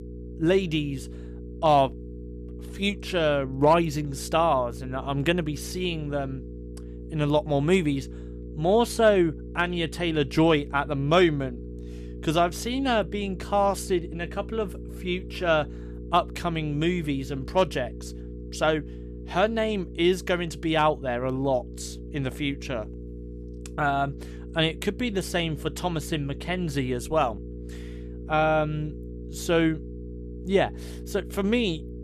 ladies are future rising stars and I'm going to be seeing them in a lot more movies, more so Anya Taylor Joy at the moment, because I've seen her being casted in a couple of future upcoming movies and projects. So her name is going to be out there a lot in the future. Um, and it could be the same for Thomasin McKenzie as well um so yeah so for me